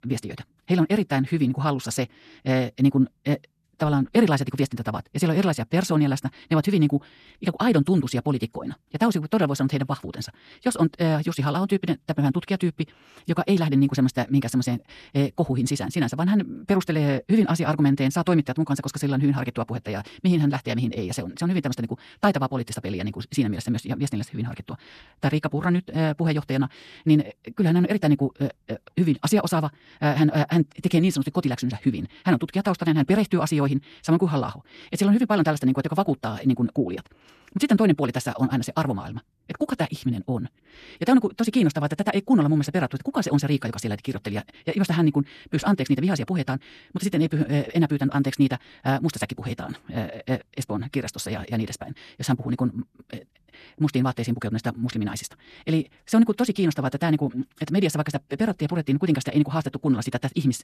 viestijöitä. Heillä on erittäin hyvin niin kuin hallussa se, niin kuin, tavallaan erilaiset niin kuin viestintätavat, ja siellä on erilaisia persoonia läsnä. Ne ovat hyvin niin kuin, ikään kuin aidon tuntuisia politikkoina, ja tämä on todella, voi sanoa, heidän vahvuutensa. Jos on Jussi halla on tyyppinen tämmöinen tutkijatyyppi joka ei lähde niin kuin kohuihin sisään sinänsä, vaan hän perustelee hyvin asiaargumenteen, saa toimittajat mukaansa, kanssa, koska sillä on hyvin harkittua puhetta ja mihin hän lähtee ja mihin ei. Ja se, on, se, on, hyvin niinku taitavaa poliittista peliä niinku siinä mielessä myös ja viestinnällisesti hyvin harkittua. Tai Riikka Purra nyt ee, puheenjohtajana, niin kyllähän hän on erittäin kuin niinku, e, e, hyvin asiaosaava. Hän, hän tekee niin sanotusti kotiläksynsä hyvin. Hän on tutkijataustainen, hän perehtyy asioihin, samoin kuin Hallaho. Siellä on hyvin paljon tällaista, niin kuin, että joka vakuuttaa niin kuin, kuulijat. Mutta sitten toinen puoli tässä on aina se arvomaailma. Että kuka tämä ihminen on? Ja tämä on niin kuin, tosi kiinnostavaa, että tätä ei kunnolla mun mielestä perattu. että kuka se on se riikka, joka siellä kirjoitteli. Ja josta hän niin kuin, pyysi anteeksi niitä vihaisia puheitaan mutta sitten ei pyy, enää pyytänyt anteeksi niitä mustasäkkipuheitaan Espoon kirjastossa ja, ja niin edespäin, jos hän puhuu niin kuin mustiin vaatteisiin pukeutuneista musliminaisista. Eli se on niin kuin tosi kiinnostavaa, että, tämä niin kuin, että, mediassa vaikka sitä perattiin ja purettiin, kuitenkaan sitä ei niin kuin haastettu kunnolla sitä tästä